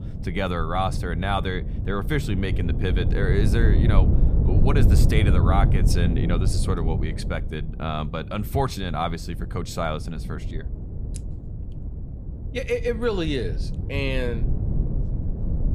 together a roster, and now they're they're officially making the pivot. There is there, you know, what is the state of the Rockets? And you know, this is sort of what we expected, um, but unfortunate, obviously, for Coach Silas in his first year. Yeah, it, it really is, and